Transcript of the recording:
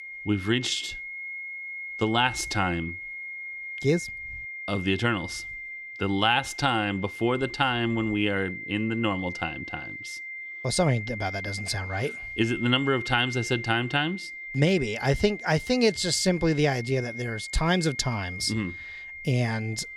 We've reached the last time. Yes. of the Eternals. The last time, before the time when we are in the normal time times. Well, something about that doesn't sound right. Is it the number of times I said time times? Maybe I think I think it's just simply the idea that there's times of times, mm-hmm. and